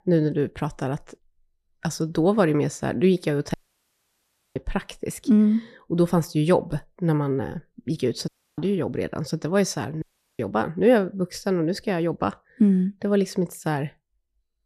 nu när du pratar att, alltså, då var det mer så här, Du gick jag i hotellrestaurang väldigt praktisk. Mm. Och då fanns det ju jobb när man gick ut, så att hade ju jobb redan. Så att det var ju så här, nu och jobba. Nu är jag vuxen och nu ska jag jobba. Mm. Det var liksom inte så här,